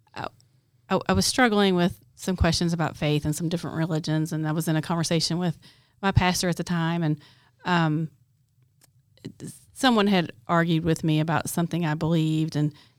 I, I, I was struggling with some questions about faith and some different religions and I was in a conversation with my pastor at the time and um, someone had argued with me about something I believed and